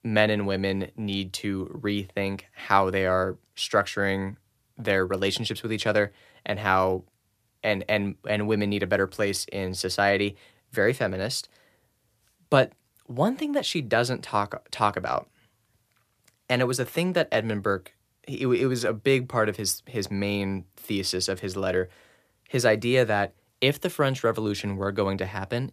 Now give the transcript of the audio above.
men and women need to rethink how they are structuring their relationships with each other and how and and and women need a better place in society very feminist but one thing that she doesn't talk talk about and it was a thing that Edmund Burke, it was a big part of his, his main thesis of his letter, his idea that if the French Revolution were going to happen,